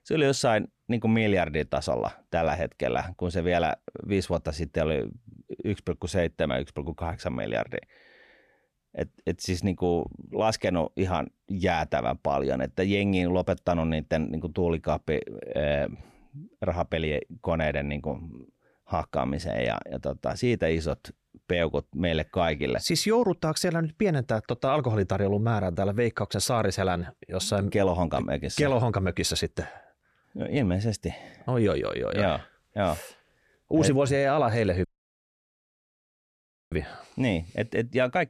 se oli jossain niinku miljarditasolla tällä hetkellä, kun se vielä viisi vuotta sitten oli 1,7-1,8 miljardia. Et, et siis niinku, laskenut ihan jäätävän paljon, että jengi on lopettanut niiden niin kuin tuulikaappi hakkaamiseen ja, ja tota, siitä isot peukut meille kaikille. Siis joudutaanko siellä nyt pienentää tota määrää täällä Veikkauksen Saariselän jossain Kelohonkamökissä, Kelohonkamökissä sitten? Jo, ilmeisesti. Oi, oi, jo, jo, jo, jo. Joo, joo. Uusi et, vuosi ei ala heille hyvin. Niin, et, et, ja